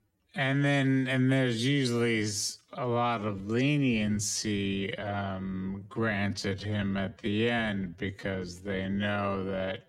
And then and there's usually a lot of leniency um, granted him at the end because they know that